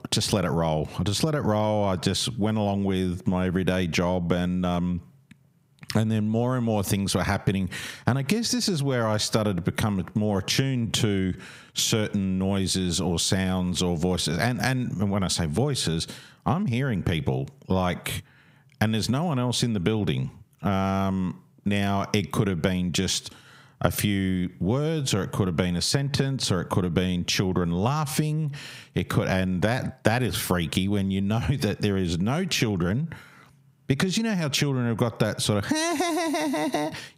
just let it roll. I just let it roll. I just went along with my everyday job, and um, and then more and more things were happening. And I guess this is where I started to become more attuned to certain noises or sounds or voices. and and when I say voices, I'm hearing people like, and there's no one else in the building. Um, now it could have been just a few words or it could have been a sentence, or it could have been children laughing. It could and that that is freaky when you know that there is no children because you know how children have got that sort of